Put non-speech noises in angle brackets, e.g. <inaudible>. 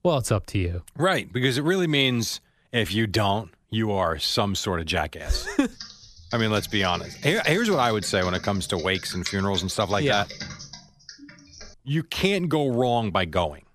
Well, it's up to you. Right, because it really means if you don't, you are some sort of jackass. <laughs> I mean, let's be honest. Here's what I would say when it comes to wakes and funerals and stuff like yeah. that. You can't go wrong by going.